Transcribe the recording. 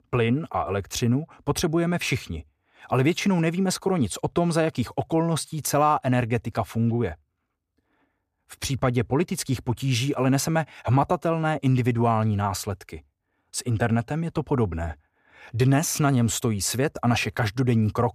Plyn a elektřinu potřebujeme všichni, ale většinou nevíme skoro nic o tom, za jakých okolností celá energetika funguje. V případě politických potíží ale neseme hmatatelné individuální následky. S internetem je to podobné. Dnes na něm stojí svět a naše každodenní